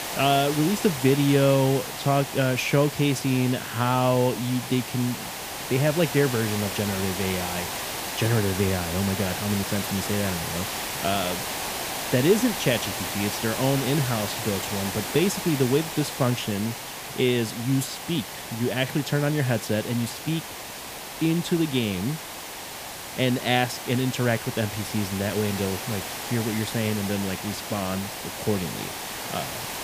released a video talk uh, showcasing how you they can they have like their version of generative AI. Generative AI. Oh my god, how many times can you say that in a row? Uh that isn't ChatGPT; it's their own in-house built one. But basically, the way that this functions is you speak. You actually turn on your headset and you speak into the game, and ask and interact with NPCs in that way. And they'll like hear what you're saying and then like respond accordingly, um,